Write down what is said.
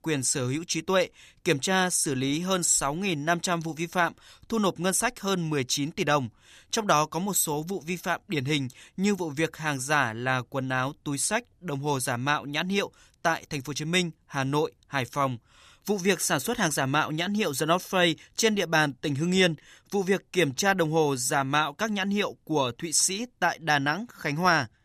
quyền sở hữu trí tuệ kiểm tra xử lý hơn 6.500 vụ vi phạm thu nộp ngân sách hơn 19 tỷ đồng. Trong đó có một số vụ vi phạm điển hình như vụ việc hàng giả là quần áo, túi sách, đồng hồ giả mạo nhãn hiệu tại Thành phố Hồ Chí Minh, Hà Nội, Hải Phòng vụ việc sản xuất hàng giả mạo nhãn hiệu The North trên địa bàn tỉnh Hưng Yên, vụ việc kiểm tra đồng hồ giả mạo các nhãn hiệu của Thụy Sĩ tại Đà Nẵng, Khánh Hòa.